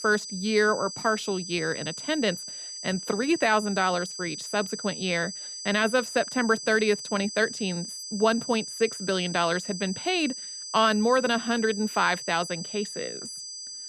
year or partial year in attendance and $3,000 for each subsequent year. And as of September 30th, 2013, $1.6 billion had been paid on more than 105,000 cases.